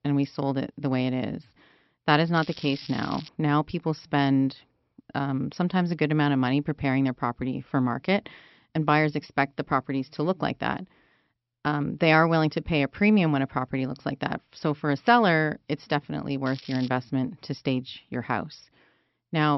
and we sold it the way it is. That is not the case now. Now, people spend um, sometimes a good amount of money preparing their property for market, and buyers expect the properties to look like that. Um, they are willing to pay a premium when a property looks like that. So, for a seller, it's definitely worth your investment to stage your house. Now,